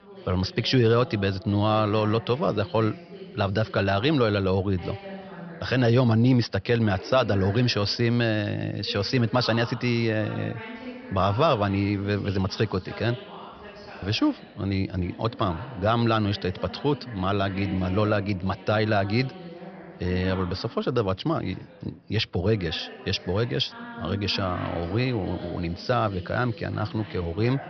מספיק שהוא יראה אותי באיזו תנועה לא, לא טובה, זה יכול לאו דווקא להרים לו, אלא להוריד לו. לכן היום אני מסתכל מהצד על הורים שעושים, שעושים את מה שאני עשיתי בעבר, ואני, וזה מצחיק אותי, כן? ושוב, אני, אני עוד פעם, גם לנו יש את ההתפתחות, מה להגיד, מה לא להגיד, מתי להגיד, אבל בסופו של דבר, תשמע, יש פה רגש, יש פה רגש, הרגש ההורי הוא, הוא נמצא וקיים, כי אנחנו כהורים